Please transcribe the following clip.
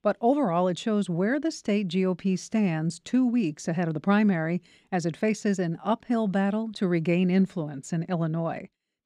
But overall, it shows where the state GOP stands two weeks ahead of the primary as it faces an uphill battle to regain influence in Illinois.